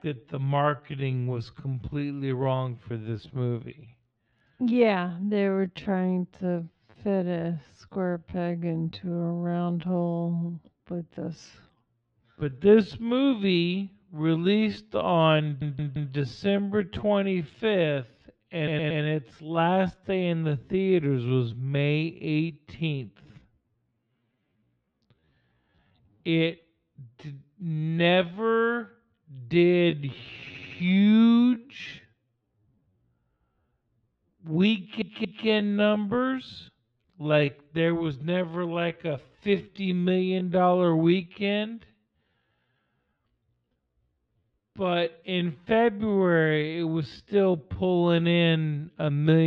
that the marketing was completely wrong for this movie. Yeah, they were trying to fit a square peg into a round hole with this. But this movie released on December 25th, and its last day in the theaters was May 18th. It d- never did huge weekend numbers. Like there was never like a $50 million weekend. But in February, it was still pulling in a